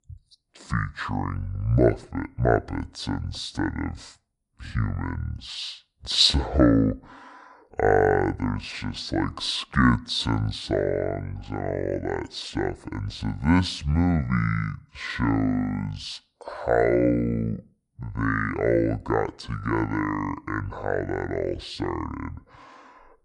Featuring Muppet, Muppets instead of humans. So uh, there's just like skits and songs and all that stuff. And so this movie shows how they all got together and how that all started.